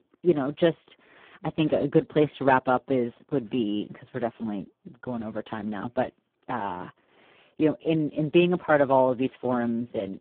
you know just I think a good place to wrap up is would be because we're definitely going over time now but uh you know in, in being a part of all of these forums and